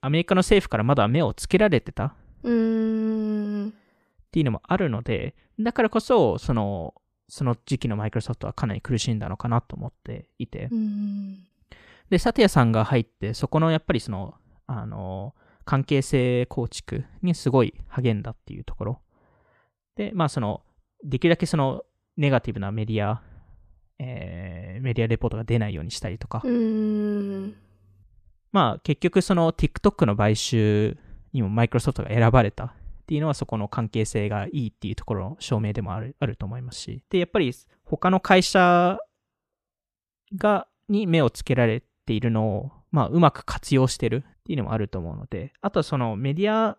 アメリカの政府からまだ目をつけられてた。うーんっていうのもあるので、だからこそ、その、その時期のマイクロソフトはかなり苦しいんだのかなと思っていて。で、サテヤさんが入って、そこのやっぱりその、あの、関係性構築にすごい励んだっていうところ。で、まあその、できるだけその、ネガティブなメディア、えー、メディアレポートが出ないようにしたりとか。まあ結局その TikTok の買収にもマイクロソフトが選ばれた。っていうのは、そこの関係性がいいっていうところの証明でもある,あると思いますし、で、やっぱり他の会社がに目をつけられているのを、まあ、うまく活用してるっていうのもあると思うので、あとはそのメディア